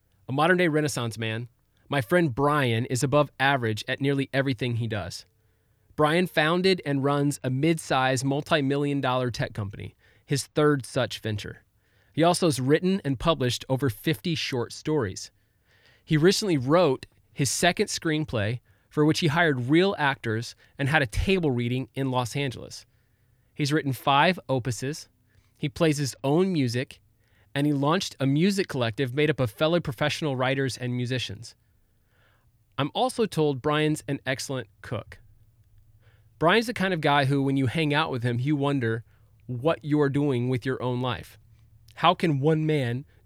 a modern day renaissance man my friend Brian is above average at nearly everything he does Brian founded and runs a mid sized multi million dollar tech company, his third such venture. He also has written and published over 50 short stories. He recently wrote his second screenplay for which he hired real actors and had a table reading in Los Angeles. He's written five opuses, he plays his own music, and he launched a music collective made up of fellow professional writers and musicians. I'm also told Brian's an excellent cook. Brian's the kind of guy who, when you hang out with him, you wonder what you're doing with your own life. How can one man